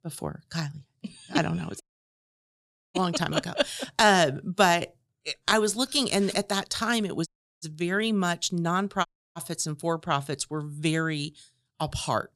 before Kylie. I don't know. It's a long time ago. Uh, but I was looking, and at that time, it was very much nonprofits and for profits were very apart.